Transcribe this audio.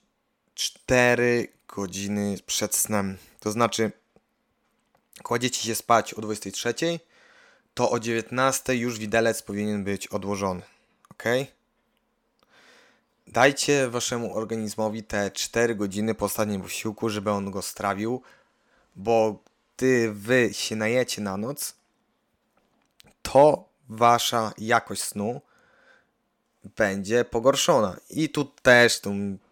4 godziny przed snem. To znaczy, kładziecie się spać o 23, to o 19 już widelec powinien być odłożony, ok? Dajcie Waszemu organizmowi te 4 godziny po ostatnim posiłku, żeby on go strawił, bo ty wy się najecie na noc, to Wasza jakość snu będzie pogorszona. I tu też to